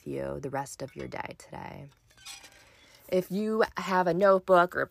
you the rest of your day today. If you have a notebook or